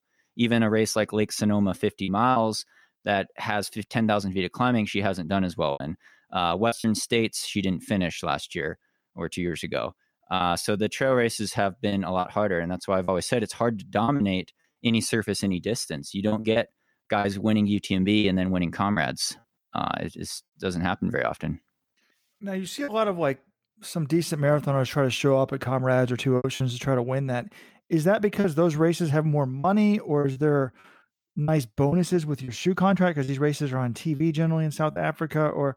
Even a race like Lake Sonoma, 50 miles, that has 10,000 feet of climbing, she hasn't done as well in uh, Western states. She didn't finish last year or two years ago. Uh, so the trail races have been a lot harder. And that's why I've always said it's hard to dominate any surface, any distance. You don't get guys winning UTMB and then winning comrades. Uh, it just doesn't happen very often. Now, you see a lot of like some decent marathoners try to show up at Comrades or Two Oceans to try to win that. Is that because those races have more money or is there nice bonuses with your shoe contract? Because these races are on TV generally in South Africa. Or